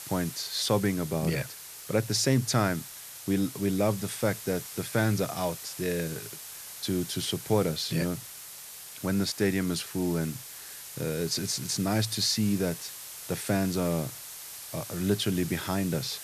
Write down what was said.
point sobbing about yeah. it, but at the same time we we love the fact that the fans are out there to to support us you yeah. know when the stadium is full and uh, it's, it's it's nice to see that the fans are, are literally behind us.